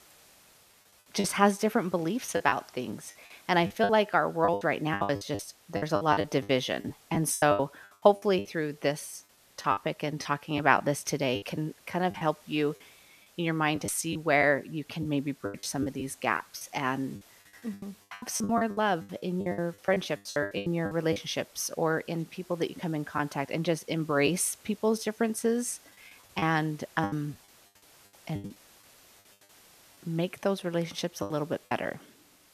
just has different beliefs about things and i feel like our world right now is just there's a lot of division and so hopefully through this topic and talking about this today can kind of help you in your mind to see where you can maybe bridge some of these gaps and Mm-hmm. have some more love in your friendships or in your relationships or in people that you come in contact and just embrace people's differences and um and make those relationships a little bit better